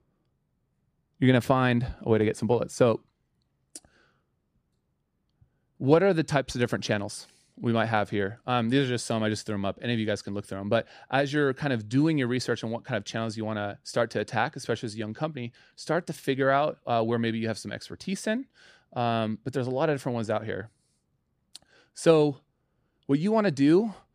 you're going to find a way to get some bullets so what are the types of different channels we might have here um, these are just some i just threw them up any of you guys can look through them but as you're kind of doing your research on what kind of channels you want to start to attack especially as a young company start to figure out uh, where maybe you have some expertise in um, but there's a lot of different ones out here so, what you want to do